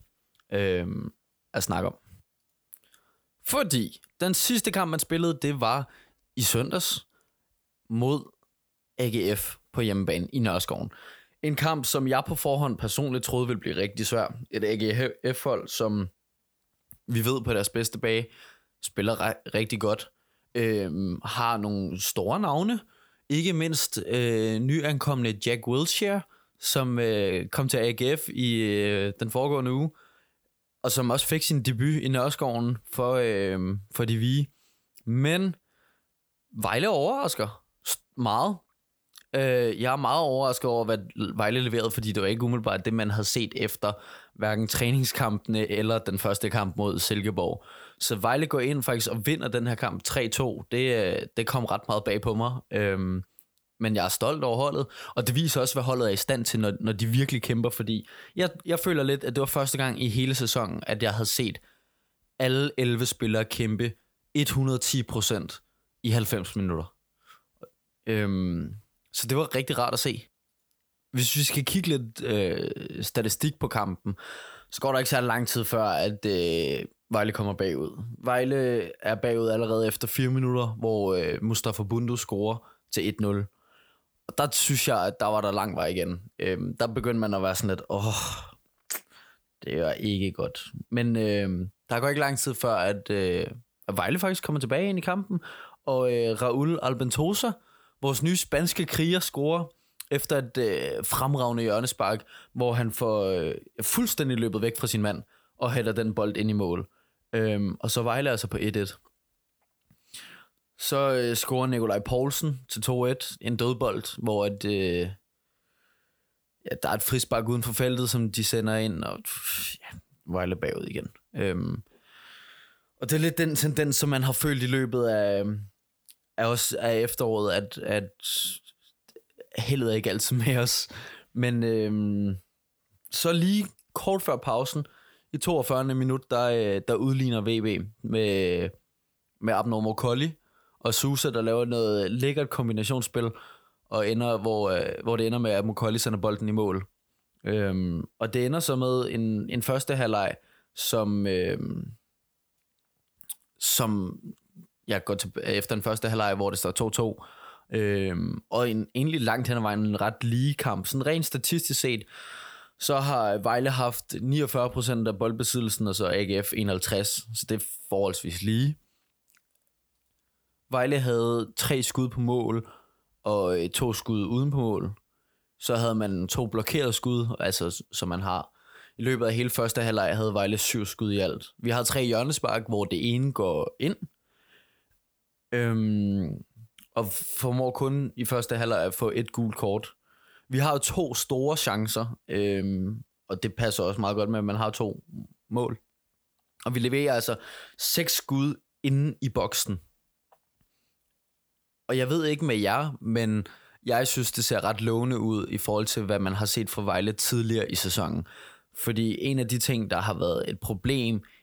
øh, at snakke om. Fordi den sidste kamp, man spillede, det var i søndags mod AGF på hjemmebane i Nørreskoven. En kamp, som jeg på forhånd personligt troede ville blive rigtig svær. Et AGF-hold, som vi ved på deres bedste bag spiller re- rigtig godt, øh, har nogle store navne. Ikke mindst øh, nyankomne Jack Wilshere, som øh, kom til AGF i øh, den foregående uge, og som også fik sin debut i Nørreskoven for, øh, for de vige. Men Vejle overrasker St- meget. Jeg er meget overrasket over, hvad Vejle leverede Fordi det var ikke umiddelbart det, man havde set efter Hverken træningskampene Eller den første kamp mod Silkeborg Så Vejle går ind faktisk og vinder den her kamp 3-2 Det, det kom ret meget bag på mig øhm, Men jeg er stolt over holdet Og det viser også, hvad holdet er i stand til, når, når de virkelig kæmper Fordi jeg, jeg føler lidt, at det var første gang I hele sæsonen, at jeg havde set Alle 11 spillere kæmpe 110% I 90 minutter øhm, så det var rigtig rart at se. Hvis vi skal kigge lidt øh, statistik på kampen, så går der ikke særlig lang tid før, at øh, Vejle kommer bagud. Vejle er bagud allerede efter 4 minutter, hvor øh, Mustafa Bundu scorer til 1-0. Og der synes jeg, at der var der lang vej igen. Øh, der begyndte man at være sådan lidt, åh, det er ikke godt. Men øh, der går ikke lang tid før, at øh, Vejle faktisk kommer tilbage ind i kampen, og øh, Raul Albentosa, Vores nye spanske kriger scorer efter et øh, fremragende hjørnespark, hvor han får øh, fuldstændig løbet væk fra sin mand og hælder den bold ind i mål. Øhm, og så vejler jeg altså på 1-1. Så øh, scorer Nikolaj Poulsen til 2-1. En dødbold, hvor et, øh, ja, der er et frispark uden for feltet, som de sender ind og ja, vejler bagud igen. Øhm, og det er lidt den tendens, som man har følt i løbet af er også af efteråret, at, at heldet er ikke alt som med os. Men øhm, så lige kort før pausen, i 42. minut, der, der udligner VB med, med abnormal Kolli og Susa, der laver noget lækkert kombinationsspil, og ender, hvor, hvor det ender med, at Mokolli sender bolden i mål. Øhm, og det ender så med en, en første halvleg, som, øhm, som jeg ja, efter den første halvleg hvor det står 2-2. Øh, og en, egentlig langt hen ad vejen en ret lige kamp. Sådan rent statistisk set, så har Vejle haft 49% af boldbesiddelsen, og så altså AGF 51, så det er forholdsvis lige. Vejle havde tre skud på mål, og to skud uden på mål. Så havde man to blokerede skud, altså som man har. I løbet af hele første halvleg havde Vejle syv skud i alt. Vi har tre hjørnespark, hvor det ene går ind, Øhm, og formår kun i første halvleg at få et gult kort. Vi har jo to store chancer, øhm, og det passer også meget godt med, at man har to mål. Og vi leverer altså seks skud inde i boksen. Og jeg ved ikke med jer, men jeg synes, det ser ret lovende ud i forhold til, hvad man har set fra Vejle tidligere i sæsonen. Fordi en af de ting, der har været et problem...